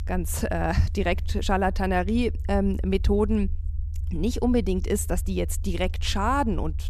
ganz äh, direkt – charlatanerie ähm, Methoden nicht unbedingt ist, dass die jetzt direkt schaden und